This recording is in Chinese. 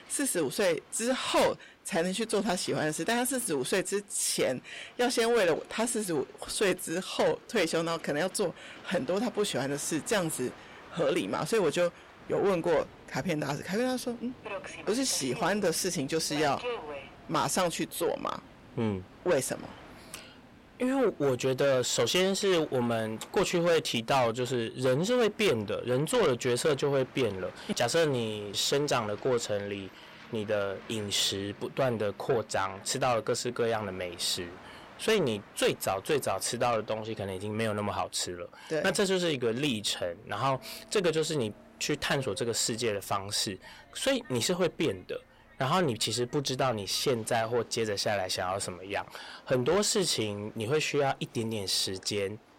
四十五岁之后才能去做他喜欢的事，但他四十五岁之前要先为了他四十五岁之后退休，然后可能要做很多他不喜欢的事，这样子合理吗？所以我就有问过卡片大师，卡片大师说，嗯，不是喜欢的事情就是要马上去做吗？嗯，为什么？因为我觉得，首先是我们过去会提到，就是人是会变的，人做了决策就会变了。假设你生长的过程里，你的饮食不断的扩张，吃到了各式各样的美食，所以你最早最早吃到的东西可能已经没有那么好吃了。对，那这就是一个历程，然后这个就是你去探索这个世界的方式，所以你是会变的。然后你其实不知道你现在或接着下来想要什么样，很多事情你会需要一点点时间